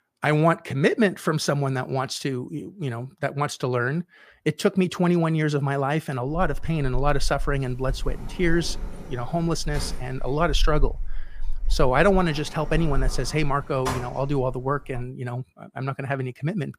I want commitment from someone that wants to you know that wants to learn. It took me 21 years of my life and a lot of pain and a lot of suffering and blood, sweat and tears, you know, homelessness and a lot of struggle. So I don't want to just help anyone that says, "Hey Marco, you know, I'll do all the work and, you know, I'm not going to have any commitment